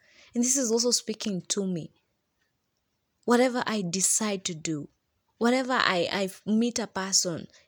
and this is also speaking to me whatever i decide to do whatever i, I meet a person